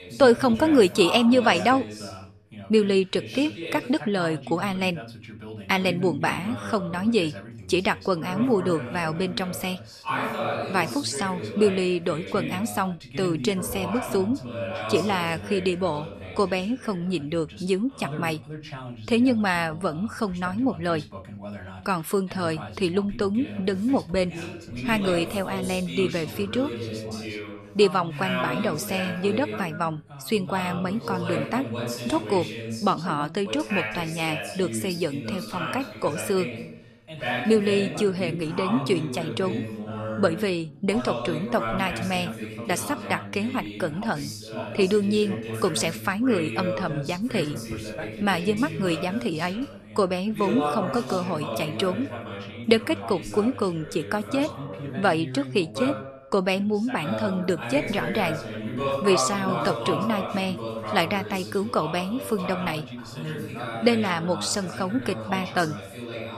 Tôi không có người chị em như vậy đâu. Billy trực tiếp cắt đứt lời của Allen. Allen buồn bã, không nói gì, chỉ đặt quần áo mua được vào bên trong xe. Vài phút sau, Billy đổi quần áo xong từ trên xe bước xuống. Chỉ là khi đi bộ, cô bé không nhìn được những chặt mày. Thế nhưng mà vẫn không nói một lời. Còn phương thời thì lung túng đứng một bên. Hai người theo Allen đi về phía trước đi vòng quanh bãi đầu xe dưới đất vài vòng, xuyên qua mấy con đường tắt. Rốt cuộc, bọn họ tới trước một tòa nhà được xây dựng theo phong cách cổ xưa. Miu chưa hề nghĩ đến chuyện chạy trốn. Bởi vì nếu tộc trưởng tộc Nightmare đã sắp đặt kế hoạch cẩn thận, thì đương nhiên cũng sẽ phái người âm thầm giám thị. Mà dưới mắt người giám thị ấy, cô bé vốn không có cơ hội chạy trốn. Được kết cục cuối cùng chỉ có chết, vậy trước khi chết cô bé muốn bản thân được chết rõ ràng vì sao tộc trưởng nightmare lại ra tay cứu cậu bé phương đông này đây là một sân khấu kịch ba tầng